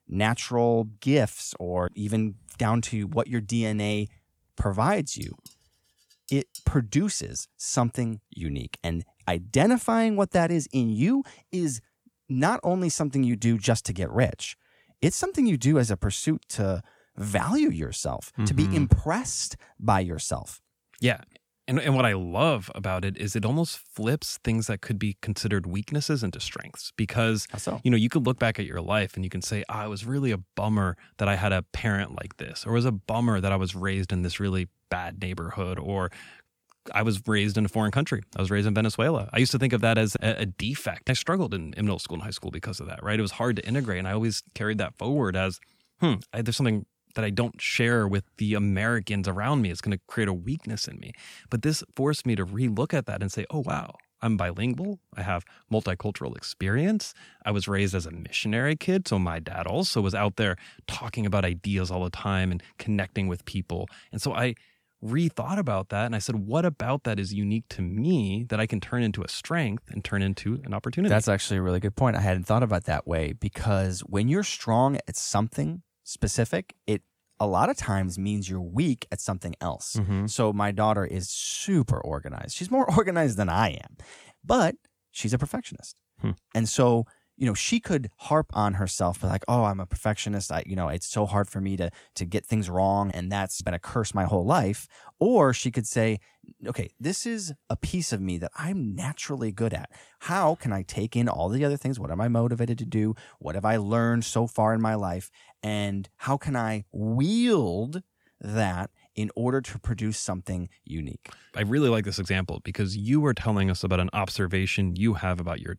natural gifts, or even down to what your DNA provides you. Produces something unique, and identifying what that is in you is not only something you do just to get rich; it's something you do as a pursuit to value yourself, mm-hmm. to be impressed by yourself. Yeah, and and what I love about it is it almost flips things that could be considered weaknesses into strengths because so? you know you can look back at your life and you can say, oh, "I was really a bummer that I had a parent like this," or it "was a bummer that I was raised in this really bad neighborhood," or I was raised in a foreign country. I was raised in Venezuela. I used to think of that as a, a defect. I struggled in middle school and high school because of that, right? It was hard to integrate. And I always carried that forward as, hmm, there's something that I don't share with the Americans around me. It's going to create a weakness in me. But this forced me to relook at that and say, oh, wow, I'm bilingual. I have multicultural experience. I was raised as a missionary kid. So my dad also was out there talking about ideas all the time and connecting with people. And so I, rethought about that and I said what about that is unique to me that I can turn into a strength and turn into an opportunity That's actually a really good point. I hadn't thought about that way because when you're strong at something specific, it a lot of times means you're weak at something else. Mm-hmm. So my daughter is super organized. She's more organized than I am. But she's a perfectionist. Hmm. And so you know she could harp on herself but like oh i'm a perfectionist i you know it's so hard for me to to get things wrong and that's been a curse my whole life or she could say okay this is a piece of me that i'm naturally good at how can i take in all the other things what am i motivated to do what have i learned so far in my life and how can i wield that in order to produce something unique, I really like this example because you were telling us about an observation you have about your